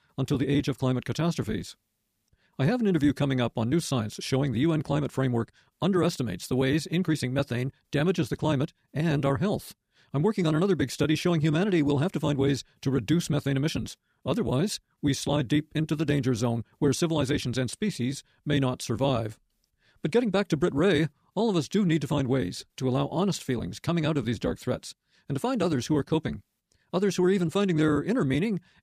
until the age of climate catastrophes. I have an interview coming up on New Science showing the UN climate framework underestimates the ways increasing methane damages the climate and our health. I'm working on another big study showing humanity will have to find ways to reduce methane emissions. Otherwise, we slide deep into the danger zone where civilizations and species may not survive. But getting back to Britt Ray, all of us do need to find ways to allow honest feelings coming out of these dark threats, and to find others who are coping, others who are even finding their inner meaning